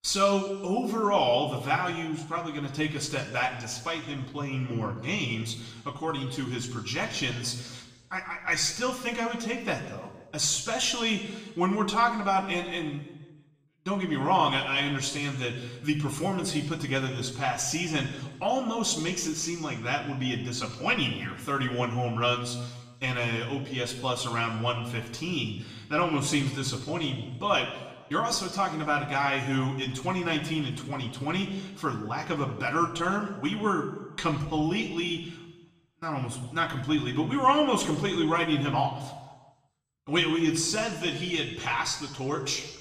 So overall, the value's probably gonna take a step back despite him playing more games according to his projections. I, I, I still think I would take that though. Especially when we're talking about and and don't get me wrong, I, I understand that the performance he put together this past season almost makes it seem like that would be a disappointing year. 31 home runs. And a OPS plus around 115. That almost seems disappointing, but you're also talking about a guy who in 2019 and 2020, for lack of a better term, we were completely, not almost, not completely, but we were almost completely writing him off. We we had said that he had passed the torch